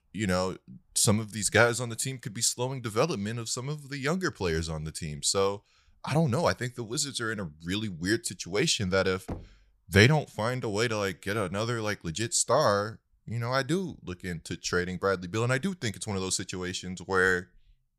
you know, some of these guys on the team could be slowing development of some of the younger players on the team. So I don't know. I think the Wizards are in a really weird situation that if they don't find a way to like get another like legit star, you know, I do look into trading Bradley Bill, and I do think it's one of those situations where